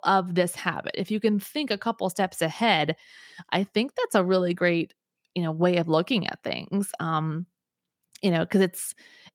of this habit? If you can think a couple steps ahead, I think that's a really great, you know, way of looking at things. Um, you know, cuz it's